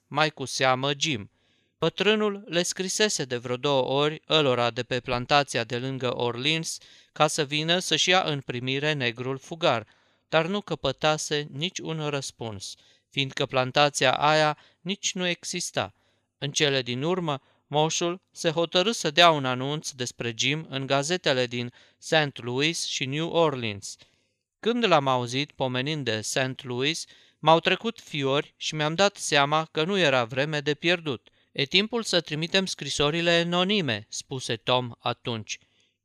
mai cu seamă Jim. Pătrânul le scrisese de vreo două ori ălora de pe plantația de lângă Orleans ca să vină să-și ia în primire negrul fugar, dar nu căpătase nici un răspuns, fiindcă plantația aia nici nu exista. În cele din urmă, Moșul se hotărâ să dea un anunț despre Jim în gazetele din St. Louis și New Orleans. Când l-am auzit, pomenind de St. Louis, m-au trecut fiori și mi-am dat seama că nu era vreme de pierdut. E timpul să trimitem scrisorile anonime, spuse Tom atunci.